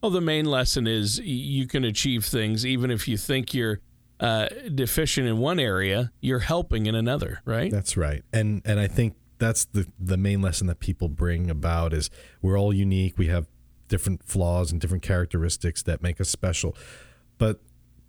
the main lesson is you can achieve things even if you think you're uh, deficient in one area you're helping in another right that's right and and i think that's the the main lesson that people bring about is we're all unique we have different flaws and different characteristics that make us special but